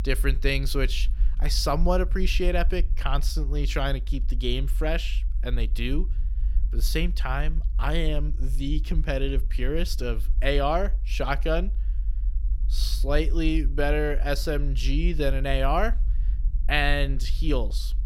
different things which i somewhat appreciate epic constantly trying to keep the game fresh and they do but at the same time i am the competitive purist of ar shotgun slightly better smg than an ar and heels